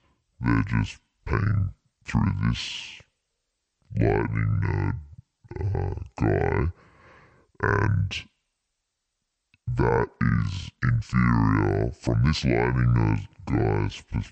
They're just paying through this Lightning node uh, guy, and that is inferior from this Lightning node guy's